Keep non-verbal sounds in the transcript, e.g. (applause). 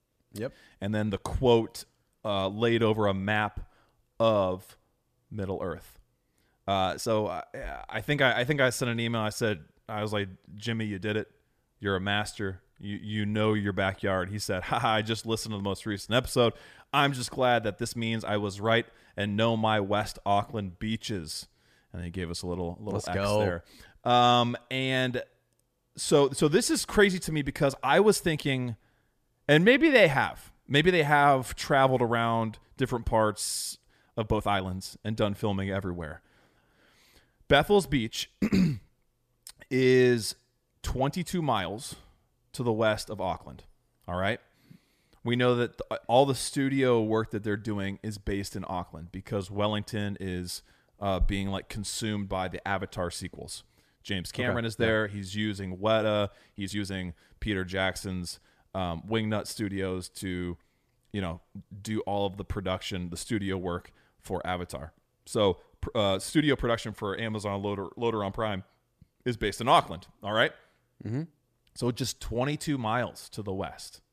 yep. And then the quote uh, laid over a map of Middle Earth. Uh, so I think I, I think I sent an email. I said I was like, Jimmy, you did it. You're a master. You you know your backyard. He said, haha I just listened to the most recent episode. I'm just glad that this means I was right and know my West Auckland beaches. And they gave us a little a little Let's X go. there. Um, and so, so this is crazy to me because I was thinking, and maybe they have, maybe they have traveled around different parts of both islands and done filming everywhere. Bethel's Beach (clears throat) is 22 miles to the west of Auckland. All right. We know that the, all the studio work that they're doing is based in Auckland because Wellington is uh, being like consumed by the Avatar sequels. James Cameron okay. is there. Yeah. He's using Weta. He's using Peter Jackson's um, Wingnut Studios to, you know, do all of the production, the studio work for Avatar. So, uh, studio production for Amazon loader on Prime is based in Auckland. All right. Mm-hmm. So just twenty two miles to the west.